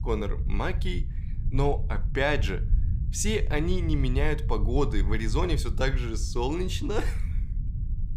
Конор Макки. Но опять же, все они не меняют погоды. В Аризоне все так же солнечно.